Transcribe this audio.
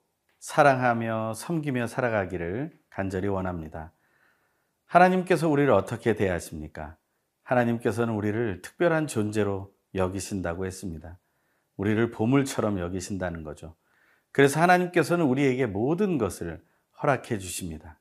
사랑하며 섬기며 살아가기를 간절히 원합니다. 하나님께서 우리를 어떻게 대하십니까? 하나님께서는 우리를 특별한 존재로 여기신다고 했습니다. 우리를 보물처럼 여기신다는 거죠. 그래서 하나님께서는 우리에게 모든 것을 허락해 주십니다.